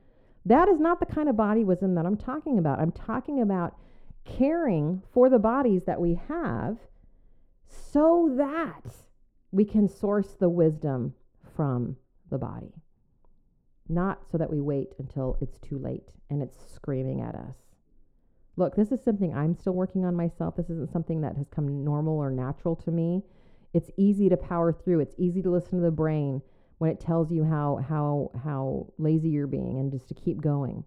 That is not the kind of body wisdom that I'm talking about. I'm talking about caring for the bodies that we have so that we can source the wisdom from the body not so that we wait until it's too late and it's screaming at us look this is something i'm still working on myself this isn't something that has come normal or natural to me it's easy to power through it's easy to listen to the brain when it tells you how how how lazy you're being and just to keep going